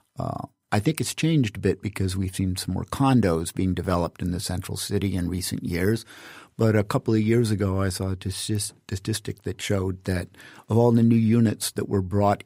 I think it's changed a bit because we've seen some more condos being developed in the central city in recent years. But a couple of years ago, I saw a tis- statistic that showed that of all the new units that were brought